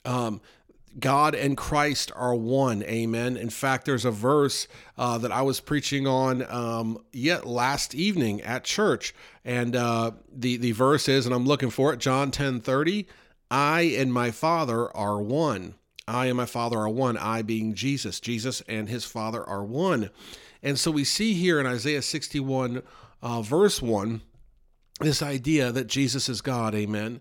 Um, God and Christ are one. Amen. In fact, there's a verse uh, that I was preaching on um, yet last evening at church, and uh, the the verse is, and I'm looking for it, John 10:30. I and my Father are one. I and my Father are one. I being Jesus. Jesus and His Father are one. And so we see here in Isaiah 61, uh, verse one, this idea that Jesus is God. Amen.